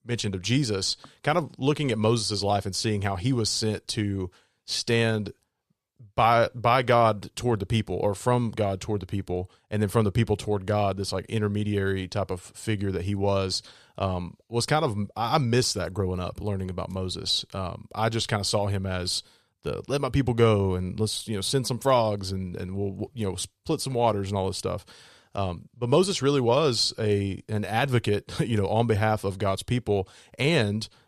mentioned of Jesus, kind of looking at Moses' life and seeing how he was sent to stand. By by God toward the people, or from God toward the people, and then from the people toward God. This like intermediary type of figure that he was um, was kind of I missed that growing up learning about Moses. Um, I just kind of saw him as the let my people go and let's you know send some frogs and and we'll, we'll you know split some waters and all this stuff. Um, but Moses really was a an advocate, you know, on behalf of God's people, and